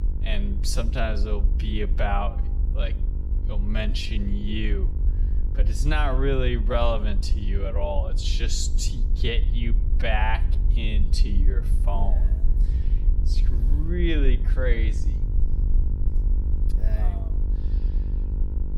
and sometimes it'll be about like it'll mention you, but it's not really relevant to you at all. It's just to get you back into your phone. Yeah. It's really crazy, um,